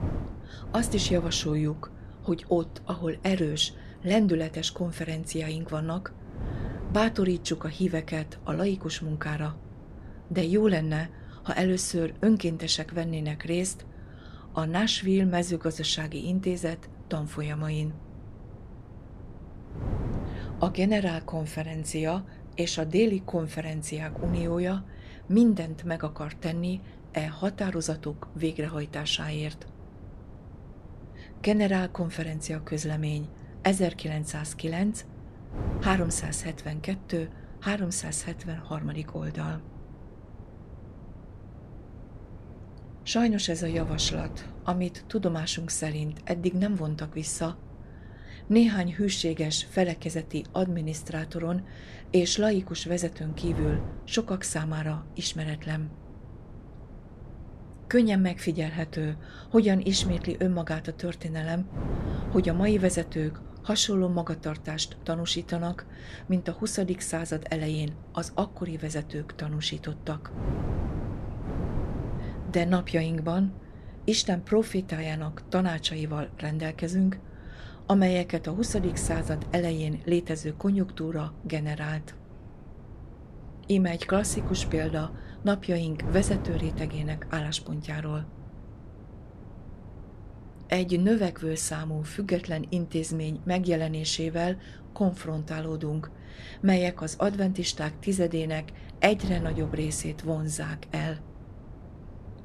Azt is javasoljuk, hogy ott, ahol erős, lendületes konferenciáink vannak, bátorítsuk a híveket a laikus munkára de jó lenne, ha először önkéntesek vennének részt a Nashville Mezőgazdasági Intézet tanfolyamain. A generálkonferencia és a déli konferenciák uniója mindent meg akar tenni e határozatok végrehajtásáért. Generál Konferencia Közlemény 1909. 372. 373. oldal Sajnos ez a javaslat, amit tudomásunk szerint eddig nem vontak vissza, néhány hűséges felekezeti adminisztrátoron és laikus vezetőn kívül sokak számára ismeretlen. Könnyen megfigyelhető, hogyan ismétli önmagát a történelem, hogy a mai vezetők hasonló magatartást tanúsítanak, mint a XX. század elején az akkori vezetők tanúsítottak de napjainkban Isten profétájának tanácsaival rendelkezünk, amelyeket a XX. század elején létező konjunktúra generált. Íme egy klasszikus példa napjaink vezető rétegének álláspontjáról. Egy növekvő számú független intézmény megjelenésével konfrontálódunk, melyek az adventisták tizedének egyre nagyobb részét vonzák el.